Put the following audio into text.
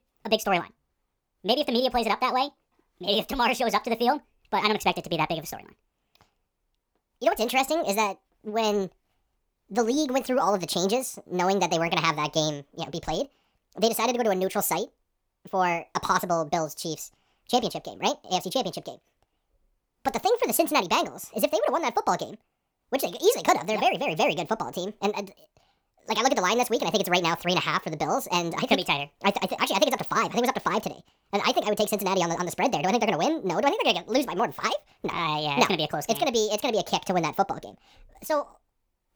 a big storyline. Maybe if the media plays it up that way, maybe if Tamar shows up to the field, but I don't expect it to be that big of a storyline. You know what's interesting is that when the league went through all of the changes knowing that they weren't going to have that game you know be played they decided to go to a neutral site for a possible bills chiefs championship game right afc championship game but the thing for the cincinnati bengals is if they would have won that football game which they easily could have they're yep. a very very very good football team and uh, like I look at the line this week and I think it's right now three and a half for the Bills. And I could think it could be tighter. I th- I th- actually I think it's up to five. I think it was up to five today. And I think I would take Cincinnati on the on the spread there. Do I think they're gonna win? No. Do I think they're gonna get, lose by more than five? No. Uh, yeah. It's no. gonna be a close game. It's gonna be it's gonna be a kick to win that football game. So